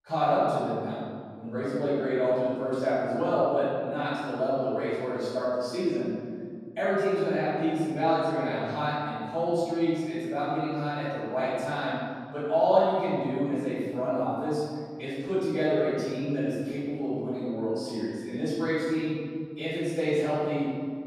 caught up to them now, and the Braves have played great all through the first half as well, but not to the level the Rays were to start the season. Every team's going to have peaks and valleys, they're going to have hot and cold streaks. It's about getting hot at the right time, but all you can do as a front office is put together a team that is capable of winning a World Series. And this Braves team, if it stays healthy,